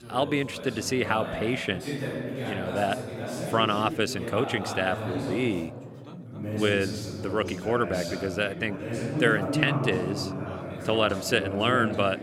i'll be interested to see how patient you know that front office and coaching staff will be with the rookie quarterback because i think their intent is to let him sit and learn but